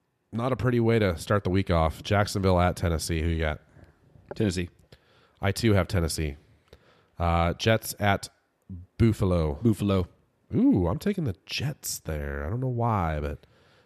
not a pretty way to start the week off. Jacksonville at Tennessee. Who you got? Tennessee. Tennessee. I, too, have Tennessee. Uh, jets at Buffalo. Buffalo. Ooh, I'm taking the Jets there. I don't know why, but